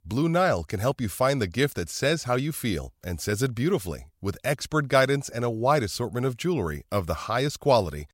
Blue Nile can help you find the gift that says how you feel and says it beautifully with expert guidance and a wide assortment of jewelry of the highest quality